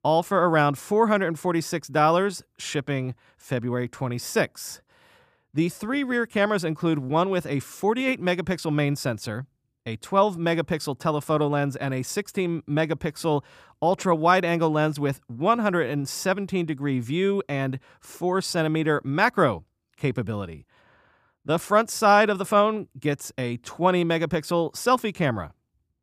all for around $446, shipping February 26. The three rear cameras include one with a 48 megapixel main sensor. A 12 megapixel telephoto lens and a 16 megapixel ultra wide angle lens with 117 degree view and 4 centimeter macro capability. The front side of the phone gets a 20 megapixel selfie camera.